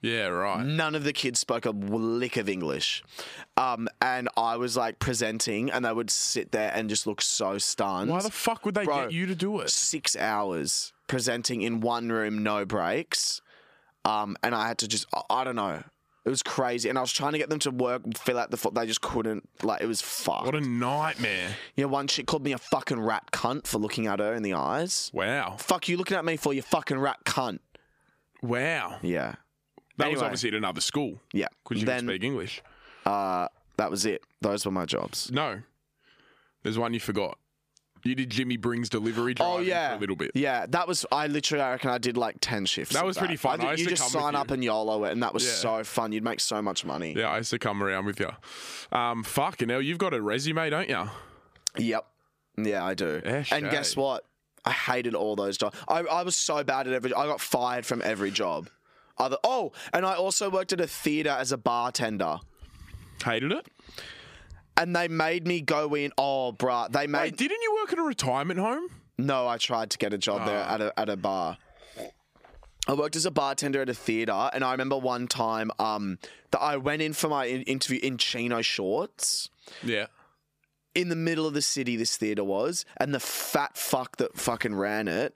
Yeah, right. None of the kids spoke a lick of English. Um and I was like presenting and they would sit there and just look so stunned. Why the fuck would they Bro, get you to do it? 6 hours presenting in one room no breaks. Um and I had to just I don't know it was crazy. And I was trying to get them to work, fill out the foot. They just couldn't like it was fuck. What a nightmare. Yeah, one shit called me a fucking rat cunt for looking at her in the eyes. Wow. Fuck you looking at me for your fucking rat cunt. Wow. Yeah. That anyway. was obviously at another school. Yeah. Because you didn't speak English. Uh that was it. Those were my jobs. No. There's one you forgot. You did Jimmy Brings delivery driving oh, yeah. for a little bit. Yeah, that was. I literally, I reckon, I did like ten shifts. That was with that. pretty fun. I did, I used you to just come sign with up you. and yolo it, and that was yeah. so fun. You'd make so much money. Yeah, I used to come around with you. Fuck, um, fucking know you've got a resume, don't you? Yep. Yeah, I do. Yeah, and guess what? I hated all those jobs. Do- I, I was so bad at every. I got fired from every job. Other oh, and I also worked at a theater as a bartender. Hated it. And they made me go in. Oh, bruh. They made. Wait, didn't you work at a retirement home? No, I tried to get a job uh. there at a, at a bar. I worked as a bartender at a theater, and I remember one time um, that I went in for my interview in chino shorts. Yeah. In the middle of the city, this theater was, and the fat fuck that fucking ran it